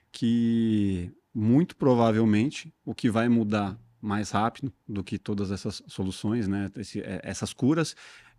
que muito provavelmente o que vai mudar mais rápido do que todas essas soluções, né, esse, essas curas,